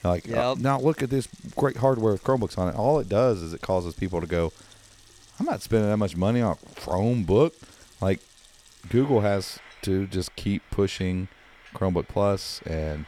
like yep. uh, now look at this great hardware with chromebooks on it all it does is it causes people to go I'm not spending that much money on Chromebook. Like, Google has to just keep pushing Chromebook Plus and